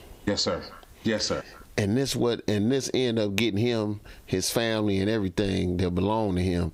Yes, sir. Yes, sir. And this what and this end up getting him, his family, and everything that belonged to him.